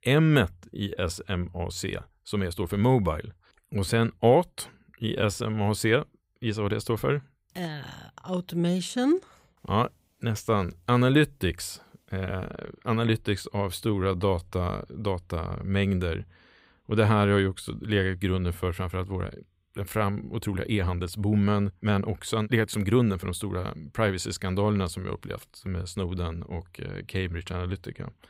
m i SMAC som står för Mobile. Och sen A i SMAC. Gissa vad det står för? Eh, automation? Ja, nästan. Analytics. Eh, analytics av stora data, datamängder. Och det här har ju också legat grunden för framförallt den fram, otroliga e-handelsboomen, men också legat som grunden för de stora Privacy-skandalerna som vi upplevt med Snowden och Cambridge Analytica.